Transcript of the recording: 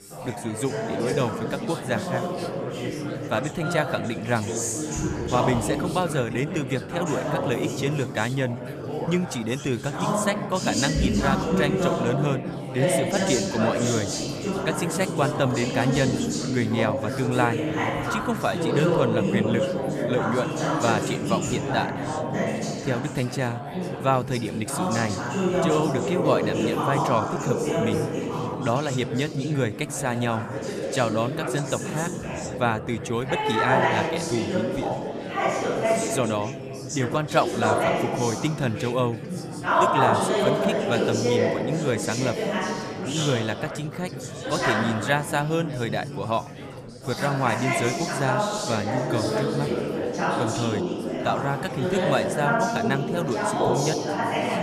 được sử dụng để đối đầu với các quốc gia khác. Và Đức Thanh Cha khẳng định rằng, hòa bình sẽ không bao giờ đến từ việc theo đuổi các lợi ích chiến lược cá nhân, nhưng chỉ đến từ các chính sách có khả năng nhìn ra bức tranh rộng lớn hơn đến sự phát triển của mọi người. Các chính sách quan tâm đến cá nhân, người nghèo và tương lai, chứ không phải chỉ đơn thuần là quyền lực, lợi nhuận và triển vọng hiện tại. Theo Đức Thanh Cha, vào thời điểm lịch sử này, Châu Âu được kêu gọi đảm nhận vai trò thích hợp của mình, đó là hiệp nhất những người cách xa nhau, chào đón các dân tộc khác và từ chối bất kỳ ai là kẻ thù vĩnh viễn. Do đó, điều quan trọng là phải phục hồi tinh thần châu Âu, tức là sự phấn khích và tầm nhìn của những người sáng lập. Những người là các chính khách có thể nhìn ra xa hơn thời đại của họ, vượt ra ngoài biên giới quốc gia và nhu cầu trước mắt. Đồng thời, tạo ra các hình thức ngoại giao có khả năng theo đuổi sự thống nhất